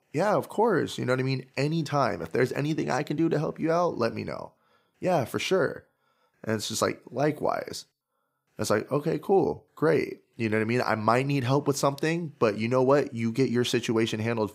Yeah, of course. You know what I mean? Anytime. If there's anything I can do to help you out, let me know. Yeah, for sure. And it's just like, likewise. It's like, okay, cool. Great. You know what I mean? I might need help with something, but you know what? You get your situation handled